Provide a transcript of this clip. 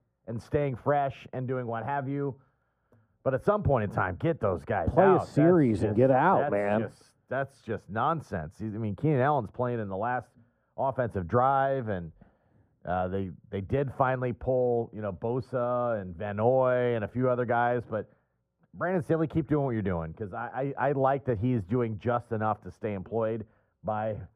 and staying fresh and doing what have you. But at some point in time, get those guys play out. a series that's and just, get out, that's man. Just, that's just nonsense. He's, I mean, Keenan Allen's playing in the last offensive drive, and uh, they they did finally pull, you know, Bosa and Van Vanoy and a few other guys. But Brandon, simply keep doing what you're doing because I, I, I like that he's doing just enough to stay employed by